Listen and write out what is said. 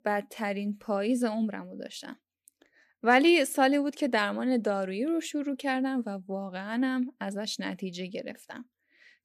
بدترین پاییز عمرم رو داشتم. ولی سالی بود که درمان دارویی رو شروع کردم و واقعا هم ازش نتیجه گرفتم.